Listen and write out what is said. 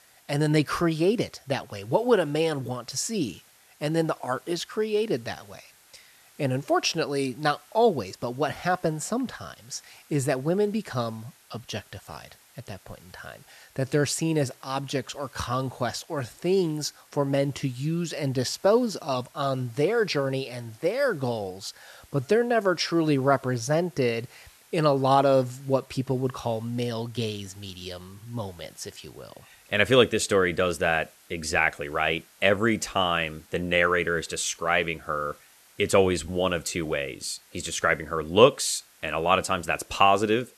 and then they create it that way what would a man want to see and then the art is created that way. And unfortunately, not always, but what happens sometimes is that women become objectified at that point in time, that they're seen as objects or conquests or things for men to use and dispose of on their journey and their goals, but they're never truly represented. In a lot of what people would call male gaze medium moments, if you will. And I feel like this story does that exactly right. Every time the narrator is describing her, it's always one of two ways. He's describing her looks, and a lot of times that's positive